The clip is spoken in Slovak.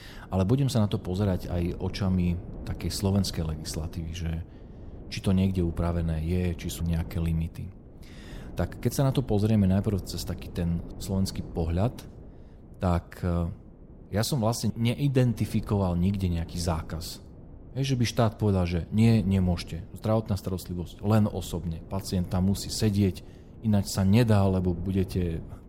ale budem sa na to pozerať aj očami takej slovenskej legislatívy, že či to niekde upravené je, či sú nejaké limity. Tak keď sa na to pozrieme najprv cez taký ten slovenský pohľad, tak ja som vlastne neidentifikoval nikde nejaký zákaz. Je, že by štát povedal, že nie, nemôžete. Zdravotná starostlivosť len osobne. Pacienta musí sedieť, inač sa nedá, lebo budete